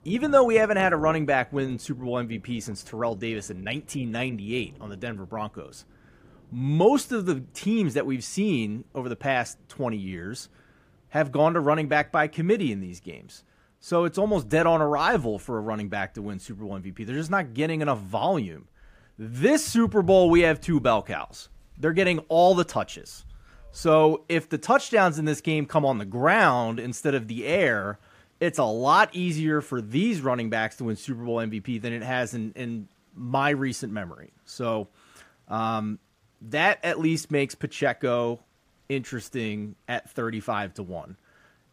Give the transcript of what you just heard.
Even though we haven't had a running back win Super Bowl MVP since Terrell Davis in 1998 on the Denver Broncos, most of the teams that we've seen over the past 20 years have gone to running back by committee in these games. So it's almost dead on arrival for a running back to win Super Bowl MVP. They're just not getting enough volume. This Super Bowl, we have two bell cows. They're getting all the touches. So if the touchdowns in this game come on the ground instead of the air, it's a lot easier for these running backs to win Super Bowl MVP than it has in, in my recent memory. So, um, that at least makes Pacheco interesting at 35 to 1.